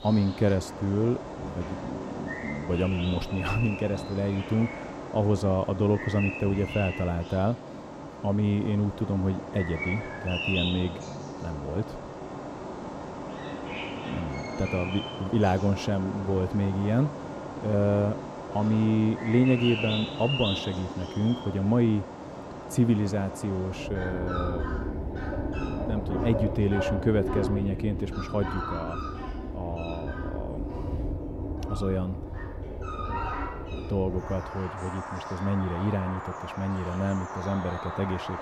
amin keresztül Vagy vagy amin most mi, amin keresztül eljutunk, ahhoz a a dologhoz, amit te ugye feltaláltál. Ami én úgy tudom, hogy egyedi, tehát ilyen még nem volt. Nem, tehát a a világon sem volt még ilyen. Ami lényegében abban segít nekünk, hogy a mai civilizációs, nem tudom, együttélésünk következményeként, és most hagyjuk a, a. az olyan dolgokat, hogy hogy itt most ez mennyire irányított és mennyire nem, itt az embereket